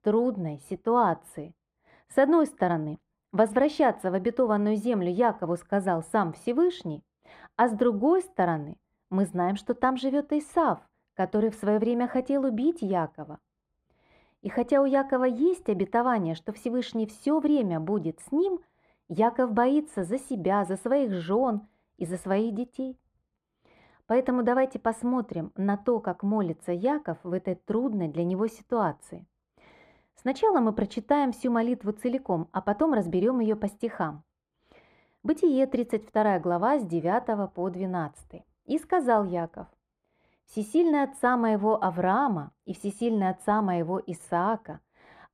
трудной ситуации. С одной стороны, возвращаться в обетованную землю Якову сказал сам Всевышний, а с другой стороны, мы знаем, что там живет Исав, который в свое время хотел убить Якова. И хотя у Якова есть обетование, что Всевышний все время будет с ним, Яков боится за себя, за своих жен и за своих детей. Поэтому давайте посмотрим на то, как молится Яков в этой трудной для него ситуации. Сначала мы прочитаем всю молитву целиком, а потом разберем ее по стихам. Бытие, 32 глава, с 9 по 12. «И сказал Яков, всесильный отца моего Авраама и всесильный отца моего Исаака,